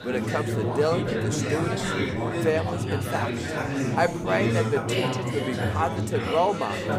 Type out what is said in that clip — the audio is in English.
when it comes to dealing with the students families and faculty i pray that the teachers will be positive role models